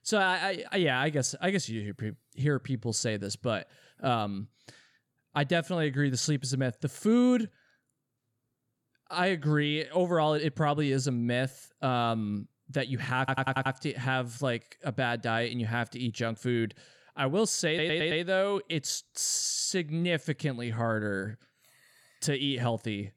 so i, I, I yeah i guess i guess you hear, pe- hear people say this but um, i definitely agree the sleep is a myth the food I agree. Overall, it probably is a myth um, that you have to have like a bad diet and you have to eat junk food. I will say, though, it's significantly harder to eat healthy.